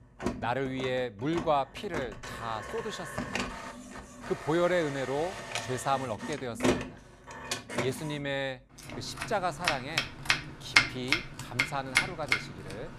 나를 위해 물과 피를 다 쏟으셨습니다. 그 보혈의 은혜로 죄 사함을 얻게 되었습니다. 예수님의 그 십자가 사랑에 깊이 감사하는 하루가 되시기를